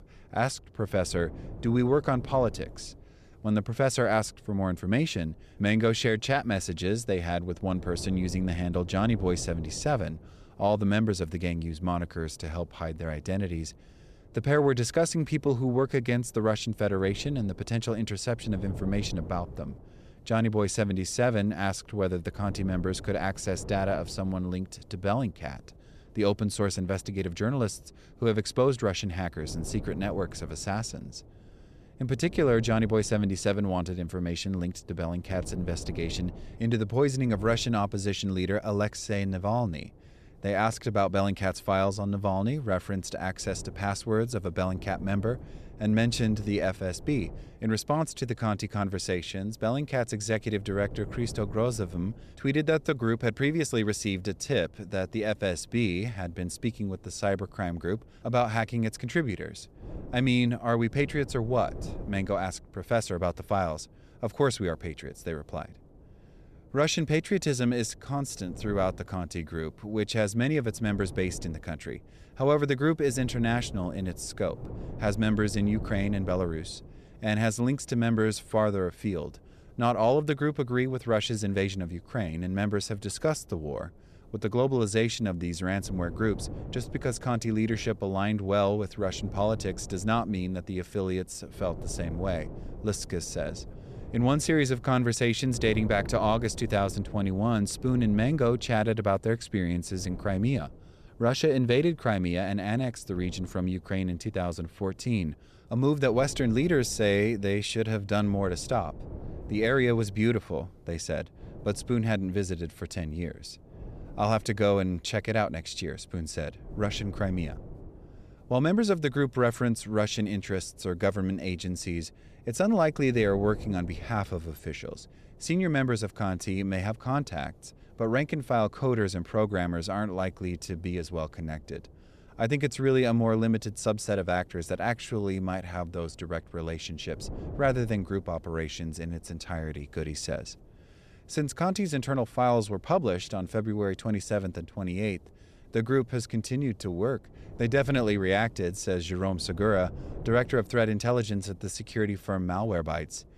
asked professor, "Do we work on politics?" When the professor asked for more information, Mango shared chat messages they had with one person using the handle Johnnyboy77. All the members of the gang use monikers to help hide their identities. The pair were discussing people who work against the Russian Federation and the potential interception of information about them. JohnnyBoy77 asked whether the Conti members could access data of someone linked to Bellingcat, the open source investigative journalists who have exposed Russian hackers and secret networks of assassins. In particular, JohnnyBoy77 wanted information linked to Bellingcat's investigation into the poisoning of Russian opposition leader Alexei Navalny. They asked about Bellingcat's files on Navalny, referenced access to passwords of a Bellingcat member. And mentioned the FSB in response to the Conti conversations. Bellingcat's executive director Christo Grozovim tweeted that the group had previously received a tip that the FSB had been speaking with the cybercrime group about hacking its contributors. I mean, are we patriots or what? Mango asked professor about the files. Of course, we are patriots, they replied. Russian patriotism is constant throughout the Conti group, which has many of its members based in the country. However, the group is international in its scope has members in ukraine and belarus and has links to members farther afield not all of the group agree with russia's invasion of ukraine and members have discussed the war with the globalization of these ransomware groups just because conti leadership aligned well with russian politics does not mean that the affiliates felt the same way liskis says in one series of conversations dating back to august 2021 spoon and mango chatted about their experiences in crimea Russia invaded Crimea and annexed the region from Ukraine in 2014, a move that Western leaders say they should have done more to stop. The area was beautiful, they said, but Spoon hadn't visited for 10 years. I'll have to go and check it out next year, Spoon said. Russian Crimea. While members of the group reference Russian interests or government agencies, it's unlikely they are working on behalf of officials. Senior members of Conti may have contacts, but rank and file coders and programmers aren't likely to be as well connected. I think it's really a more limited subset of actors that actually might have those direct relationships, rather than group operations in its entirety, Goody says. Since Conti's internal files were published on February 27th and 28th, the group has continued to work. They definitely reacted, says Jerome Segura, director of threat intelligence at the security firm Malwarebytes.